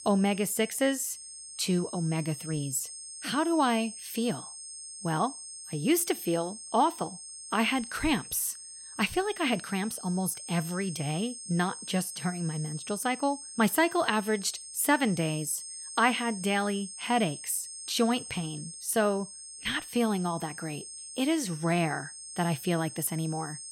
omega 6s to omega 3s. How do I feel? Well, I used to feel awful. I had cramps. I feel like I had cramps almost every day, not just during my menstrual cycle. My cycle averaged seven days. I had daily headaches, joint pain, so not feeling all that great. It is rare that I feel like this anymore.